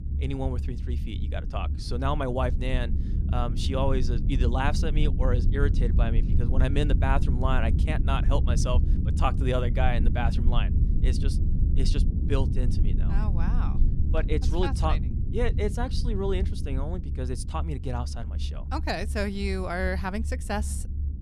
anyone with three three feet, you got to talk. So now my wife Nan, um, she always is, either laughs at me or is irritated by me because when I'm in the bathroom line, I can't not help myself but talk to the other guy in the bathroom line. It's just it's just built into me now. Oh wow. But it's That's really tough. Ta- yeah, it's actually really interesting, only because it's taught me to get outside of my shell. Okay, so you are having success